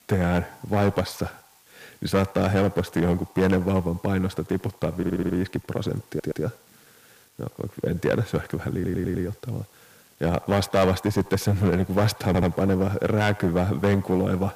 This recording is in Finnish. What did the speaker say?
vaipassa, niin saattaa helposti jonkun pienen vauvan painosta tiputtaa 50 prosenttia. En tiedä, se on ehkä vähän Ja vastaavasti sitten semmoinen vastaanpaneva, rääkyvä, venkuloiva